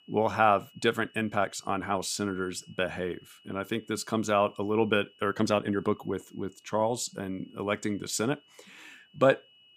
will have different impacts on how senators behave and i think this comes out a little bit or it comes out in your book with with charles and electing the senate but